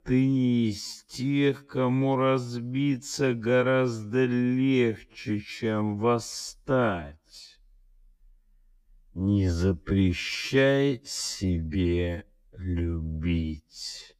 ты не из тех, кому разбиться гораздо легче, чем восстать. Не запрещай себе